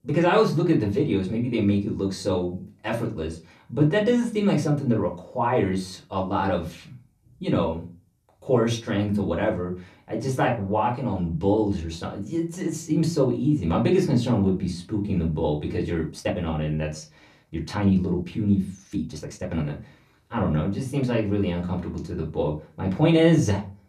Because I always look at the videos, maybe they make it look so effortless, but that doesn't seem like something that requires a lot of, you know, core strength or whatever. I just like walking on bulls or something. It, it seems so easy. My biggest concern would be spooking the bull because you're stepping on it and that's your tiny little puny feet just like stepping on the. I don't know. It just seems like really uncomfortable to the bull. My point is,